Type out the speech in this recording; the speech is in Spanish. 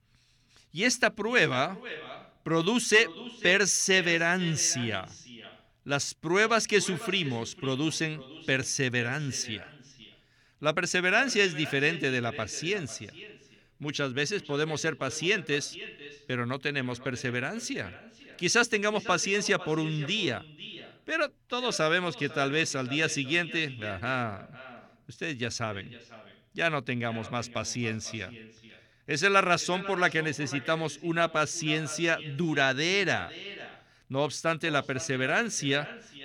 Y esta prueba produce perseverancia. Las pruebas que sufrimos producen perseverancia. La perseverancia es diferente de la paciencia. Muchas veces podemos ser pacientes, pero no tenemos perseverancia. Quizás tengamos paciencia por un día. Pero todos sabemos que tal vez al día siguiente, ajá, ustedes ya saben, ya no tengamos más paciencia. Esa es la razón por la que necesitamos una paciencia duradera. No obstante, la perseverancia